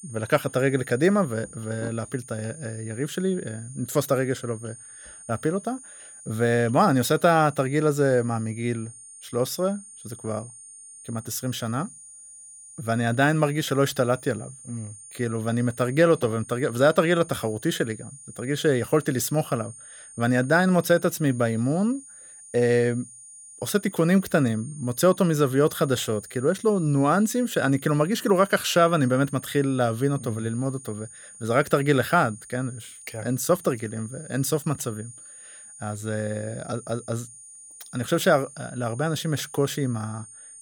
ולקחת את הרגל קדימה ולהפיל את היריב שלי, לתפוס את הרגל שלו ולהפיל אותה. ובואה, אני עושה את התרגיל הזה מגיל 13, שזה כבר כמעט 20 שנה, ואני עדיין מרגיש שלא השתלטתי עליו. כאילו, ואני מתרגל אותו, וזה היה התרגיל התחרותי שלי גם, זה תרגיל שיכולתי לסמוך עליו, ואני עדיין מוצא את עצמי באימון. עושה תיקונים קטנים מוצא אותו מזוויות חדשות כאילו יש לו ניואנסים שאני כאילו מרגיש כאילו רק עכשיו אני באמת מתחיל להבין אותו וללמוד אותו וזה רק תרגיל אחד כן, כן. אין סוף תרגילים ואין סוף מצבים. אז, אז, אז אני חושב שלהרבה אנשים יש קושי עם, ה,